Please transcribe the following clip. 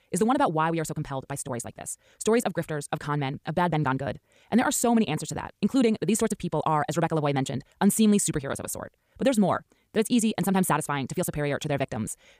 is the one about why we are so compelled by stories like this. Stories of grifters, of con men, of bad men gone good. And there are so many answers to that, including that these sorts of people are, as Rebecca Lavoy mentioned, Unseemly superheroes of a sort. But there's more that it's easy and sometimes satisfying to feel superior to their victims,